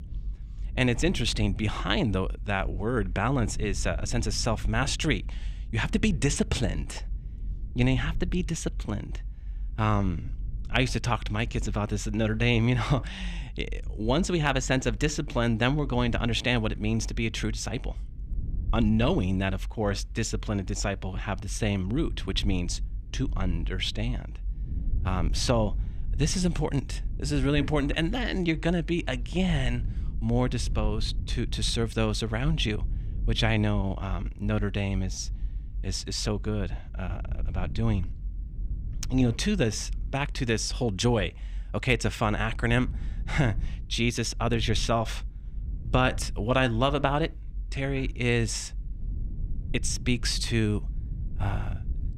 And it's interesting, behind the, that word balance is a, a sense of self mastery. You have to be disciplined. You know, you have to be disciplined. Um, I used to talk to my kids about this at Notre Dame, you know, once we have a sense of discipline, then we're going to understand what it means to be a true disciple. Unknowing that, of course, discipline and disciple have the same root, which means to understand. Um, so this is important. This is really important. And then you're gonna be again more disposed to, to serve those around you, which I know um, Notre Dame is is, is so good uh, about doing. And, you know, to this back to this whole joy. Okay, it's a fun acronym: Jesus, others, yourself. But what I love about it terry is it speaks to uh,